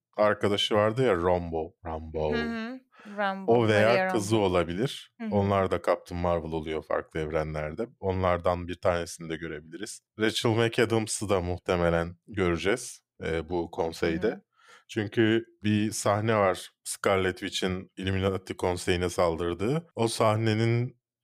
arkadaşı vardı ya Rombo. Rambo. Rambo. O veya Rambo. kızı olabilir. Hı-hı. Onlar da Captain Marvel oluyor farklı evrenlerde. Onlardan bir tanesini de görebiliriz. Rachel McAdams'ı da muhtemelen göreceğiz ee, bu konseyde. Hı-hı. Çünkü bir sahne var Scarlet Witch'in Illuminati konseyine saldırdığı. O sahnenin